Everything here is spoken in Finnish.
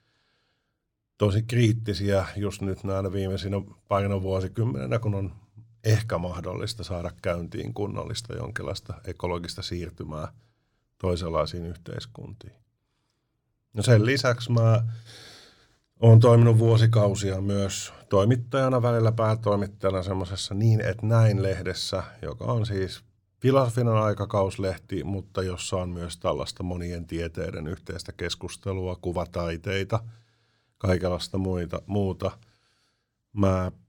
tosi kriittisiä just nyt näin viimeisinä parina vuosikymmenenä, kun on ehkä mahdollista saada käyntiin kunnollista jonkinlaista ekologista siirtymää toisenlaisiin yhteiskuntiin. No sen lisäksi mä oon toiminut vuosikausia myös toimittajana, välillä päätoimittajana semmoisessa Niin et näin lehdessä, joka on siis filosofinen aikakauslehti, mutta jossa on myös tällaista monien tieteiden yhteistä keskustelua, kuvataiteita, kaikenlaista muita, muuta. Mä